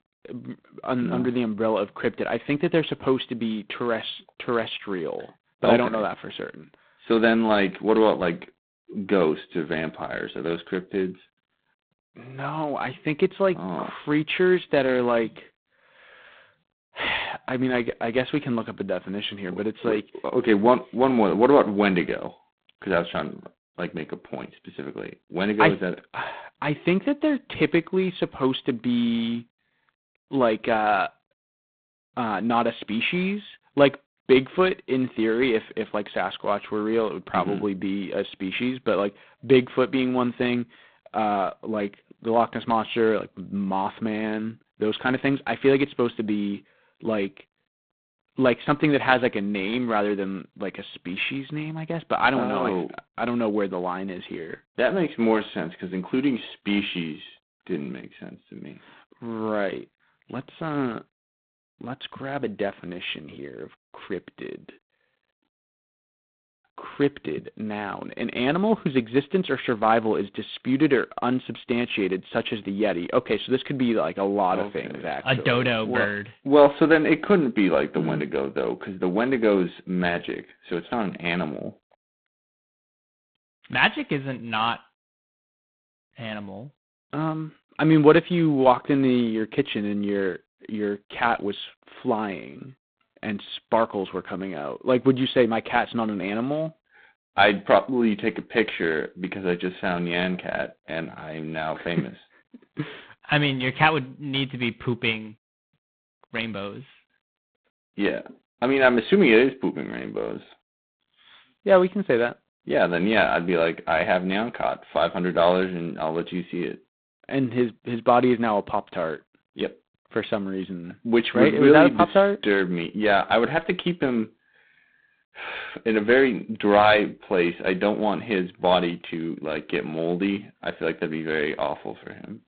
un- no. under the umbrella of cryptid I think that they're supposed to be terrest- terrestrial but okay. I don't know that for certain so then like what about like ghosts or vampires are those cryptids no, I think it's like oh. creatures that are like I mean I, I guess we can look up a definition here, but it's like Okay, one one more. What about Wendigo? Cuz I was trying to like make a point specifically. Wendigo I, is that I think that they're typically supposed to be like uh uh not a species. Like Bigfoot in theory, if if like Sasquatch were real, it would probably mm-hmm. be a species, but like Bigfoot being one thing, uh like the loch ness monster like mothman those kind of things i feel like it's supposed to be like like something that has like a name rather than like a species name i guess but i don't oh. know if, i don't know where the line is here that makes more sense cuz including species didn't make sense to me right let's uh let's grab a definition here of cryptid cryptid noun an animal whose existence or survival is disputed or unsubstantiated such as the yeti okay so this could be like a lot okay. of things actually a dodo well, bird well so then it couldn't be like the mm-hmm. wendigo though cuz the wendigo's magic so it's not an animal magic isn't not animal um i mean what if you walked into your kitchen and your your cat was flying and sparkles were coming out, like would you say my cat's not an animal? I'd probably take a picture because I just found Yan cat, and I'm now famous. I mean, your cat would need to be pooping rainbows, yeah, I mean I'm assuming it is pooping rainbows, yeah, we can say that, yeah, then yeah, I'd be like, I have Naun caught five hundred dollars, and I'll let you see it, and his his body is now a pop tart, yep. For some reason, which would really disturb me. Yeah, I would have to keep him in a very dry place. I don't want his body to like get moldy. I feel like that'd be very awful for him.